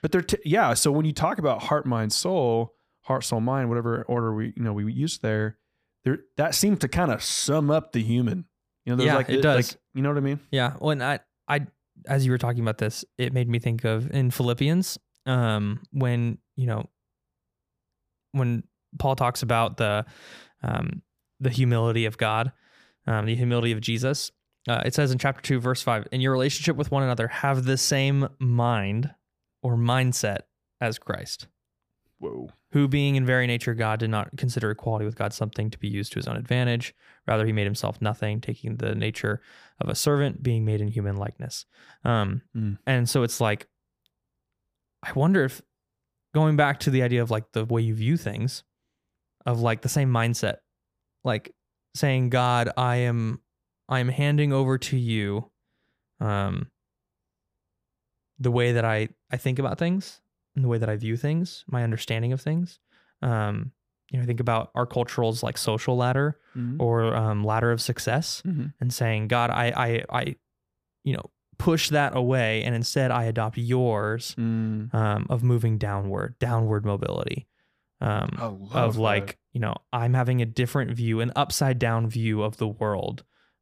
but they're t- yeah. So when you talk about heart, mind, soul, heart, soul, mind, whatever order we you know we use there, there that seems to kind of sum up the human. You know, yeah, like, it, it does. Like, you know what I mean? Yeah. Well, I, I, as you were talking about this, it made me think of in Philippians. Um, when you know when Paul talks about the um, the humility of God, um, the humility of Jesus, uh, it says in chapter two, verse five, in your relationship with one another, have the same mind or mindset as Christ. Whoa. Who, being in very nature God, did not consider equality with God something to be used to his own advantage. Rather, he made himself nothing, taking the nature of a servant, being made in human likeness. Um, mm. And so it's like. I wonder if going back to the idea of like the way you view things of like the same mindset like saying god i am i am handing over to you um the way that i i think about things and the way that i view things my understanding of things um you know I think about our culturals like social ladder mm-hmm. or um ladder of success mm-hmm. and saying god i i i you know push that away and instead i adopt yours mm. um, of moving downward downward mobility um of that. like you know i'm having a different view an upside down view of the world